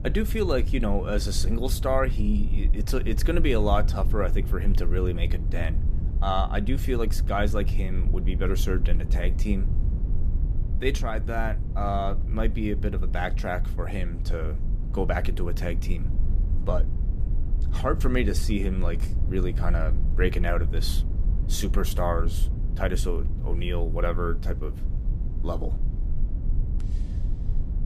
I do feel like, you know, as a single star, he it's a, it's going to be a lot tougher, I think, for him to really make a dent. Uh, I do feel like guys like him would be better served in a tag team. They tried that. Uh, might be a bit of a backtrack for him to go back into a tag team, but hard for me to see him like really kind of breaking out of this superstars, Titus o- O'Neil, whatever type of level.